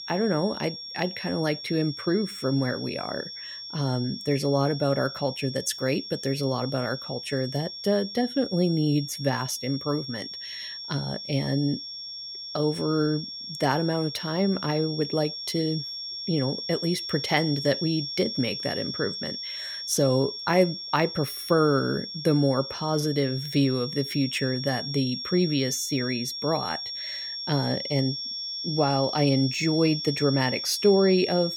i don't know i i'd, I'd kind of like to improve from where we are um, there's a lot about our culture that's great, but there's a lot about our culture that uh, definitely needs vast improvement. Uh, and over that amount of time, I would like to, you know, at least pretend that we did make that improvement. So I I prefer the more positive view of the future that the previous series brought, uh, and. While I enjoyed the dramatic story of